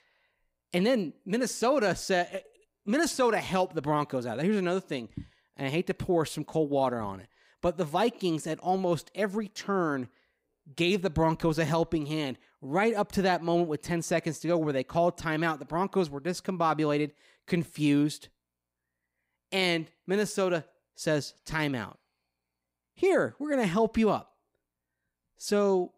And then Minnesota said Minnesota helped the Broncos out. Here's another thing. And I hate to pour some cold water on it, but the Vikings at almost every turn gave the Broncos a helping hand right up to that moment with 10 seconds to go where they called timeout. The Broncos were discombobulated, confused, and Minnesota says, Timeout. Here, we're going to help you up. So,